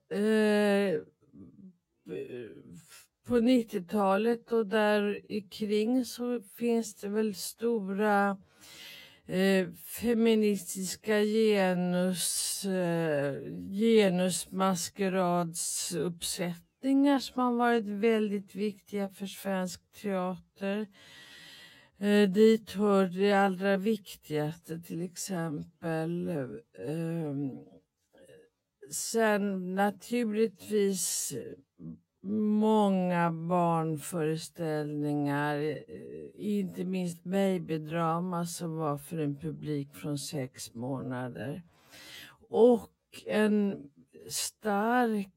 På 90-talet och där ikring så finns det väl stora eh, feministiska genus, eh, genusmaskeradsuppsättningar som har varit väldigt viktiga för svensk teater. Eh, dit hör det allra viktigaste, till exempel eh, Sen naturligtvis många barnföreställningar inte minst babydrama, som var för en publik från sex månader. Och en